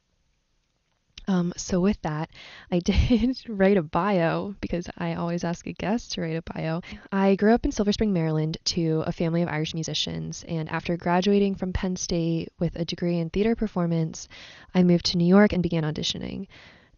Um, so, with that, I did write a bio because I always ask a guest to write a bio. I grew up in Silver Spring, Maryland, to a family of Irish musicians. And after graduating from Penn State with a degree in theater performance, I moved to New York and began auditioning.